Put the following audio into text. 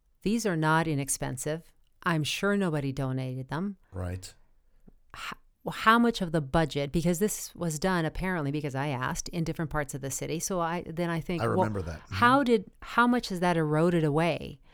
these are not inexpensive i'm sure nobody donated them right how, well, how much of the budget because this was done apparently because i asked in different parts of the city so i then i think I remember well, that. Mm-hmm. how did how much has that eroded away